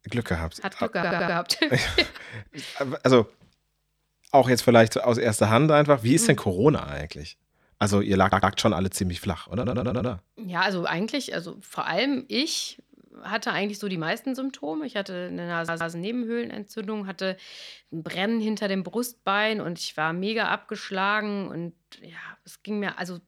Glück gehabt. Hat Glück gehabt. Also auch jetzt vielleicht aus erster Hand einfach, wie ist denn Corona eigentlich? Also ihr lagt schon alle ziemlich flach, oder? Ja, also eigentlich, also vor allem ich hatte eigentlich so die meisten Symptome. Ich hatte eine Nasennebenhöhlenentzündung, hatte ein Brennen hinter dem Brustbein und ich war mega abgeschlagen. Und ja, es ging mir, also